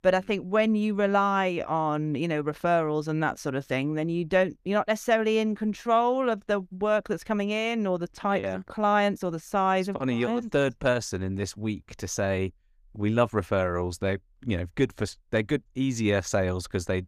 But I think when you rely on you know referrals and that sort of thing, then you don't—you're not necessarily in control of the work that's coming in, or the type yeah. of clients, or the size. It's of Funny, you're, you're the third person in this week to say we love referrals. They, you know, good for—they're good, easier sales because they